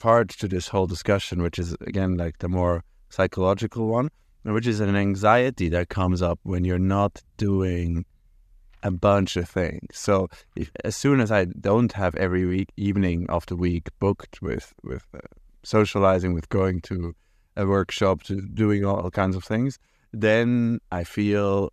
to this whole discussion, which is again like the more psychological one, which is an anxiety that comes up when you're not doing a bunch of things. So if, as soon as I don't have every week evening of the week booked with with. Uh, socializing with going to a workshop to doing all kinds of things then i feel